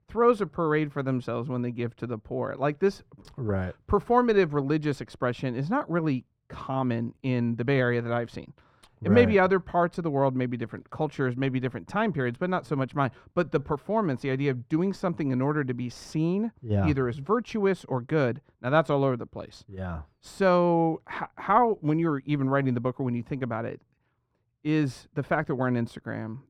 throws a parade for themselves when they give to the poor. Like this, right? Performative religious expression is not really common in the Bay Area that I've seen. It may be other parts of the world, maybe different cultures, maybe different time periods, but not so much mine. But the performance, the idea of doing something in order to be seen either as virtuous or good now that's all over the place. Yeah. So, how, how, when you're even writing the book or when you think about it, is the fact that we're on Instagram,